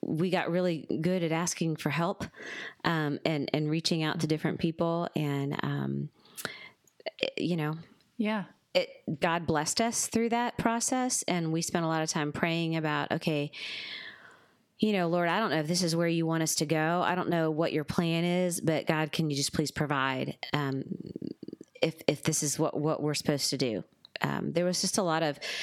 we got really good at asking for help um, and and reaching out mm-hmm. to different people and um, you know yeah it god blessed us through that process and we spent a lot of time praying about okay you know lord i don't know if this is where you want us to go i don't know what your plan is but god can you just please provide um, if if this is what what we're supposed to do um, there was just a lot of,